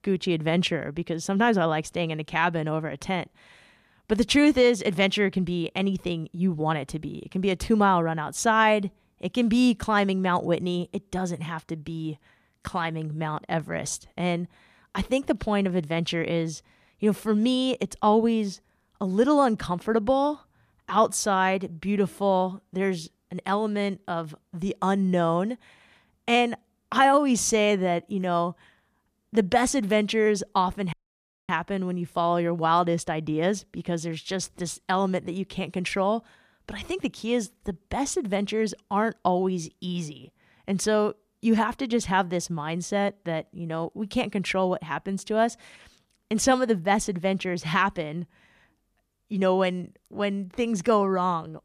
Gucci adventurer because sometimes I like staying in a cabin over a tent. But the truth is, adventure can be anything you want it to be. It can be a two mile run outside, it can be climbing Mount Whitney, it doesn't have to be. Climbing Mount Everest. And I think the point of adventure is, you know, for me, it's always a little uncomfortable outside, beautiful. There's an element of the unknown. And I always say that, you know, the best adventures often happen when you follow your wildest ideas because there's just this element that you can't control. But I think the key is the best adventures aren't always easy. And so, you have to just have this mindset that, you know, we can't control what happens to us. And some of the best adventures happen, you know, when, when things go wrong